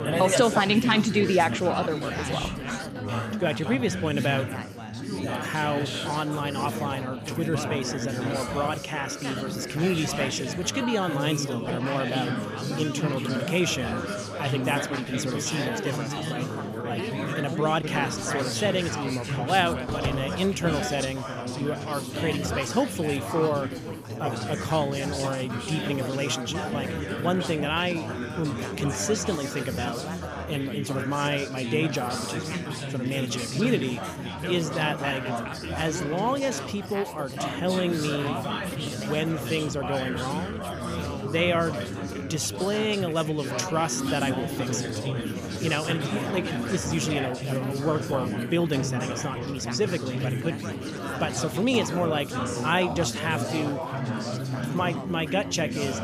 And While I still finding like, time to do the actual other work as well. to go back to your previous point about how online, offline, or Twitter spaces that are more broadcasty versus community spaces, which could be online still, but are more about internal communication, I think that's where you can sort of see those differences, right? Like in a broadcast sort of setting, it's going to be more call out, but in an internal setting, you are creating space, hopefully, for. A, a call in or a deepening of relationship. Like one thing that I re- consistently think about in in sort of my my day job, which is sort of managing a community, is that like as long as people are telling me when things are going wrong, they are displaying a level of trust that I will fix it. You know, and it, like it, this is usually in you know, a work or building setting. It's not me specifically, but it could be. But so for me, it's more like I just have to. My, my gut check is: